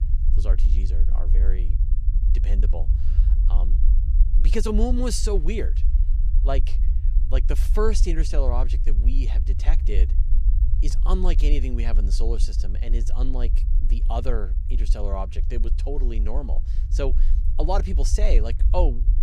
those RTGs are, are very dependable. Um, because Oumuamua moon was so weird. Like, like the first interstellar object that we have detected, is unlike anything we have in the solar system, and it's unlike the other interstellar object that was totally normal. So, a lot of people say, like, oh,